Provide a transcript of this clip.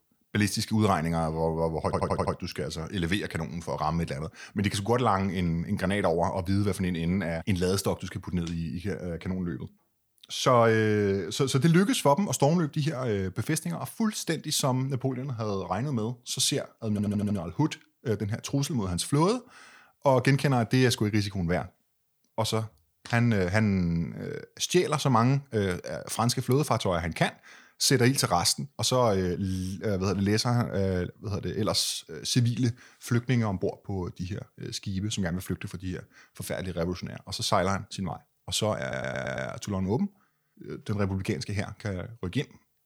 balistiske udregninger, hvor, hvor hvor højt du skal altså, elevere kanonen for at ramme et eller andet. Men det kan så godt lange en, en granat over og vide, hvad for en ende er en ladestok, du skal putte ned i, i kanonløbet. Så, øh, så, så det lykkes for dem at stormløbe de her øh, befæstninger, og fuldstændig som Napoleon havde regnet med, så ser Admiral Hood øh, den her trussel mod hans flåde, og genkender, at det er sgu ikke risikoen værd. Og så, han, øh, han øh, stjæler så mange øh, franske flådefartøjer, han kan, sætter ild til resten, og så øh, hvad hedder det, læser han øh, ellers øh, civile flygtninge ombord på de her øh, skibe, som gerne vil flygte for de her forfærdelige revolutionære, og så sejler han sin vej. Og så er Toulon åben. Øh, den republikanske her kan rykke ind